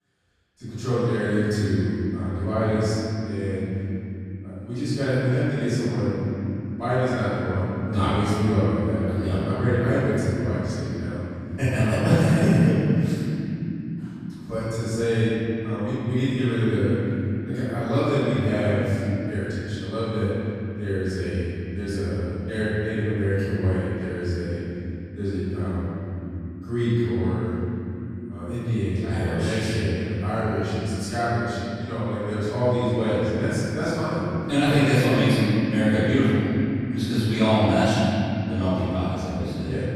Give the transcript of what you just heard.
to control the narrative to uh divide us and we just got to we have to get someone Biden is not the one. No. Obviously, we all know that. I mean, no. I'm ready. I am going to take my Biden sticker down. um, but to say uh, we we need to get rid of the like, I love that we have heritage. I love that there's a there's a Native American way. There is a there's a um, Greek or uh, Indian Irish. or Mexican or Irish and Scottish. You know, like there's all these ways, and that's that's fine. And like, I think that's what makes America beautiful because we all meshed the melting pot as they always say in